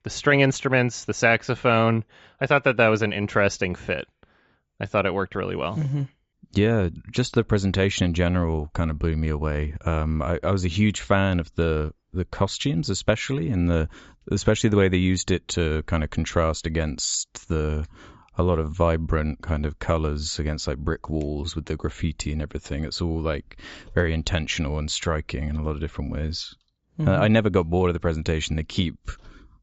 the string instruments the saxophone i thought that that was an interesting fit i thought it worked really well mm-hmm. yeah just the presentation in general kind of blew me away um, I, I was a huge fan of the the costumes especially and the especially the way they used it to kind of contrast against the a lot of vibrant kind of colours against like brick walls with the graffiti and everything. It's all like very intentional and striking in a lot of different ways. Mm-hmm. Uh, I never got bored of the presentation. They keep